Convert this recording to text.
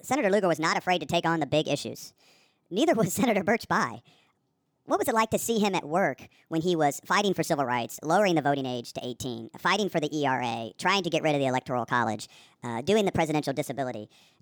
Senator Luger was not afraid to take on the big issues. Neither was Senator Birch by. What was it like to see him at work? When he was fighting for civil rights, lowering the voting age to eighteen, fighting for the ERA, trying to get rid of the Electoral College, uh, doing the Presidential Disability,